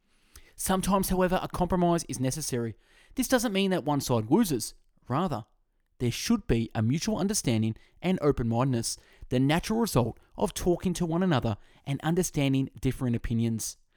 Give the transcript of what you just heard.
sometimes however a compromise is necessary this doesn't mean that one side loses rather there should be a mutual understanding and open-mindedness the natural result of talking to one another and understanding different opinions